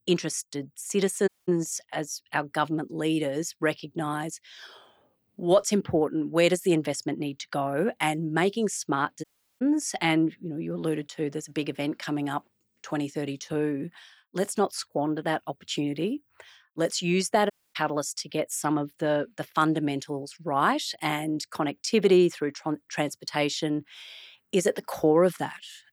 interested citizens, as our government leaders, recognize what's important, where does the investment need to go and making smart decisions, and you know you alluded to there's a big event coming up 2032, let's not squander that opportunity. Let's use that catalyst to get some of the, the fundamentals right and connectivity through tr- transportation is at the core of that.